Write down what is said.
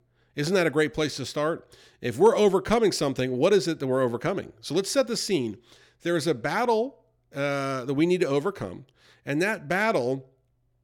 isn't that a great place to start if we're overcoming something what is it that we're overcoming so let's set the scene there is a battle uh, that we need to overcome and that battle